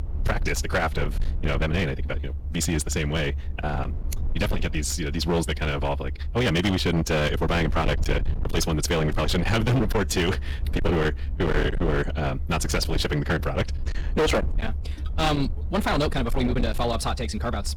practice the craft of you know of m and i think about you know vc is the same way um you definitely get these you know these rules that kind of evolve like oh yeah maybe we shouldn't uh if we're buying a product to replace one that's failing we probably shouldn't have them report to people who are who are who are um, not successfully shipping the current product no that's right yeah um one final note kind of before we move into follow-ups hot takes and carve-outs